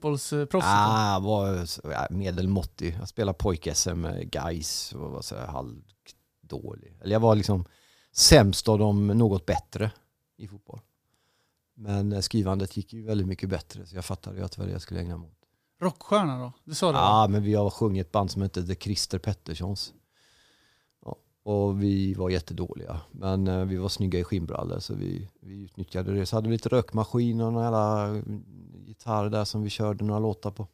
Jag ah, var medelmåttig. Jag spelade pojk-SM med Gais. Jag var halvdålig. Sämst av de något bättre i fotboll. Men skrivandet gick ju väldigt mycket bättre så jag fattade ju att det jag skulle ägna mig åt. då? Det sa du? Ah, ja, men vi har sjungit ett band som heter The Christer Petterssons. Ja. Och vi var jättedåliga. Men vi var snygga i skinnbrallor så vi, vi utnyttjade det. Så hade vi lite rökmaskiner och gitarrer som vi körde några låtar på.